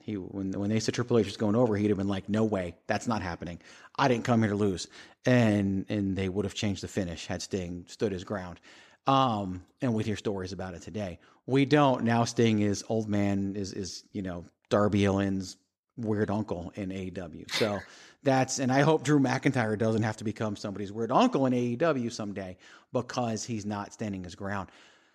He when when they said Triple H was going over, he'd have been like no way. That's not happening. I didn't come here to lose. And and they would have changed the finish had Sting stood his ground. Um, and with your stories about it today. We don't. Now Sting is old man, is is you know, Darby Allen's weird uncle in AEW. So that's and I hope Drew McIntyre doesn't have to become somebody's weird uncle in AEW someday because he's not standing his ground.